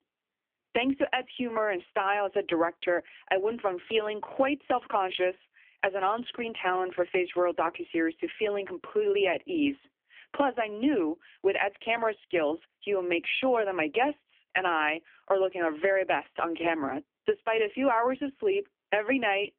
Thanks to Ed's humor and style as a director, I went from feeling quite self-conscious as an on-screen talent for face World docuseries to feeling completely at ease. Plus, I knew with Ed's camera skills, he will make sure that my guests and I are looking our very best on camera, despite a few hours of sleep. Every night,